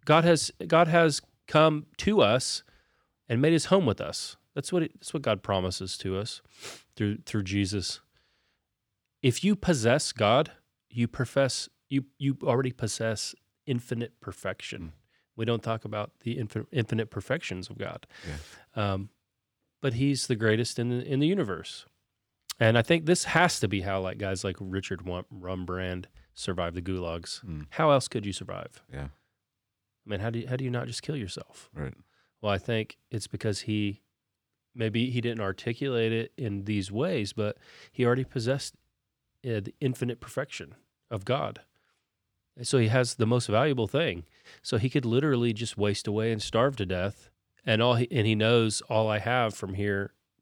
God has, God has come to us and made His home with us. That's what it, that's what God promises to us through through Jesus. If you possess God, you profess you you already possess infinite perfection. Mm. We don't talk about the infin, infinite perfections of God, yeah. um, but He's the greatest in the, in the universe. And I think this has to be how like guys like Richard Wamp, Rumbrand survive the Gulags. Mm. How else could you survive? Yeah, I mean, how do you, how do you not just kill yourself? Right. Well, I think it's because He. Maybe he didn't articulate it in these ways, but he already possessed you know, the infinite perfection of God. And so he has the most valuable thing. So he could literally just waste away and starve to death, and all he, and he knows all I have from here